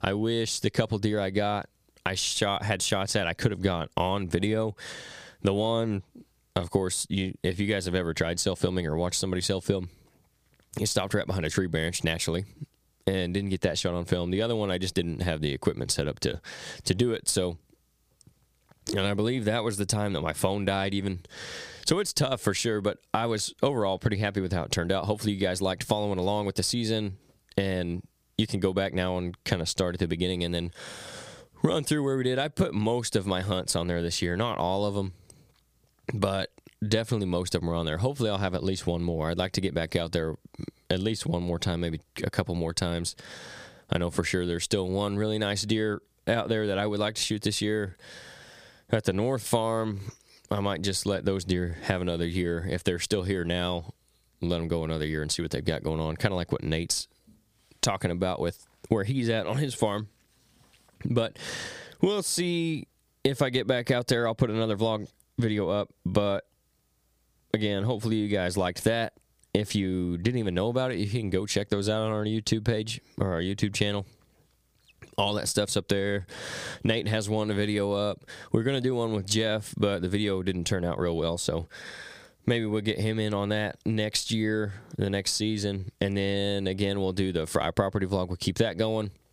I wish the couple deer I got, I shot had shots at. I could have got on video. The one. Of course, you. If you guys have ever tried self filming or watched somebody self film, you stopped right behind a tree branch naturally, and didn't get that shot on film. The other one, I just didn't have the equipment set up to, to do it. So, and I believe that was the time that my phone died. Even so, it's tough for sure. But I was overall pretty happy with how it turned out. Hopefully, you guys liked following along with the season, and you can go back now and kind of start at the beginning and then run through where we did. I put most of my hunts on there this year, not all of them. But definitely, most of them are on there. Hopefully, I'll have at least one more. I'd like to get back out there at least one more time, maybe a couple more times. I know for sure there's still one really nice deer out there that I would like to shoot this year at the North Farm. I might just let those deer have another year. If they're still here now, let them go another year and see what they've got going on. Kind of like what Nate's talking about with where he's at on his farm. But we'll see if I get back out there. I'll put another vlog. Video up, but again, hopefully, you guys liked that. If you didn't even know about it, you can go check those out on our YouTube page or our YouTube channel. All that stuff's up there. Nate has one video up. We're going to do one with Jeff, but the video didn't turn out real well, so maybe we'll get him in on that next year, the next season. And then again, we'll do the fry property vlog. We'll keep that going.